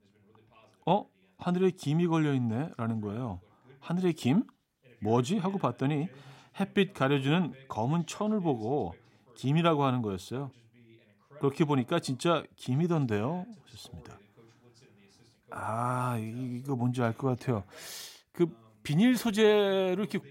어? 하늘에 김이 걸려 있네라는 거예요. 하늘에 김 뭐지 하고 봤더니 햇빛 가려주는 검은 천을 보고 김이라고 하는 거였어요. 그렇게 보니까 진짜 김이던데요, 셨습니다아 이거 뭔지 알것 같아요. 그 비닐 소재로 이렇게